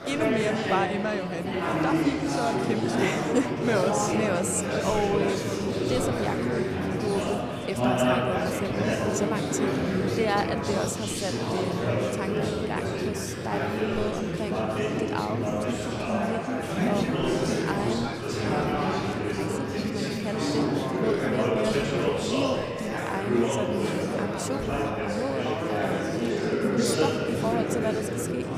endnu mere med bare Emma og Johanne. Og der fik I så et kæmpe stykke med os. med os. Og øh, det, som jeg kunne håbe, efter at have snakket om mig selv i så lang tid, det er, at det også har sat øh, nogle tanker i gang hos dig, der lytter med omkring dit eget 2019 mm. og din egen Øhm, rejse, hvis man kan mm. kalde det det, mod et mere bæredygtigt liv, dine egne sådan, ambitioner og mål, og du lyster jo... i forhold til, hvad der skal ske